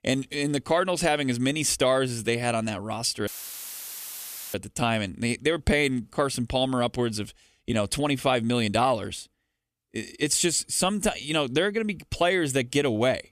and, and the Cardinals having as many stars as they had on that roster at the time. And they, they were paying Carson Palmer upwards of, you know, $25 million. It, it's just sometimes, you know, there are going to be players that get away.